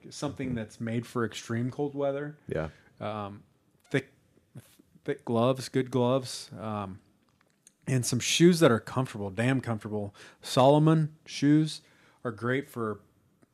something mm-hmm. that's made for extreme cold weather, yeah. Um, Thick gloves, good gloves, um, and some shoes that are comfortable, damn comfortable. Solomon shoes are great for